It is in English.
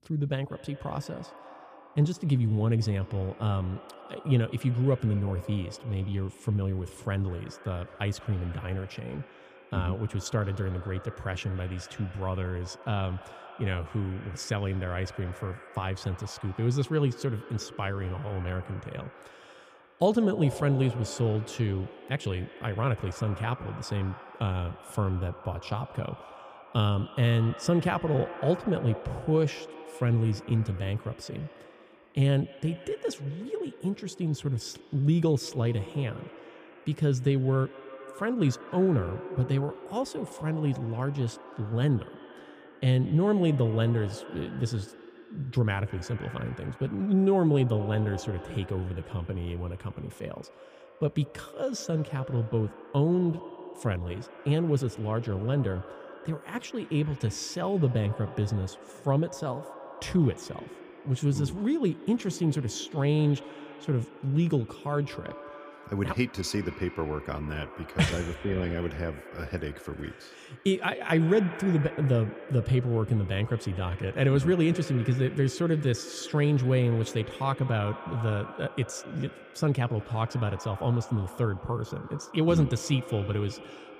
through the bankruptcy process, and just to give you one example, um, you know, if you grew up in the Northeast, maybe you're familiar with Friendly's, the ice cream and diner chain, uh, mm-hmm. which was started during the Great Depression by these two brothers, um, you know, who were selling their ice cream for five cents a scoop. It was this really sort of inspiring, all-American tale. Ultimately, Friendly's was sold to, actually, ironically, Sun Capital, the same uh, firm that bought Shopco. Um, and Sun Capital ultimately pushed Friendlies into bankruptcy. And they did this really interesting sort of legal sleight of hand because they were Friendlies' owner, but they were also Friendly's largest lender. And normally the lenders, this is dramatically simplifying things, but normally the lenders sort of take over the company when a company fails. But because Sun Capital both owned Friendlies and was its larger lender, they were actually able to sell the bankrupt business from itself to itself, which was this really interesting, sort of strange, sort of legal card trick. I would nope. hate to see the paperwork on that because I have a feeling I would have a headache for weeks. I, I read through the the the paperwork in the bankruptcy docket, and it was really interesting because it, there's sort of this strange way in which they talk about the. Uh, it's Sun Capital talks about itself almost in the third person. It's it wasn't mm-hmm. deceitful, but it was